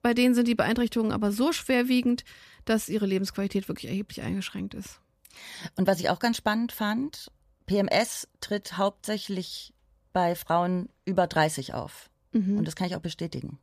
bei denen sind die Beeinträchtigungen aber so schwerwiegend, dass ihre Lebensqualität wirklich erheblich eingeschränkt ist. Und was ich auch ganz spannend fand, PMS tritt hauptsächlich bei Frauen über 30 auf. Mhm. Und das kann ich auch bestätigen.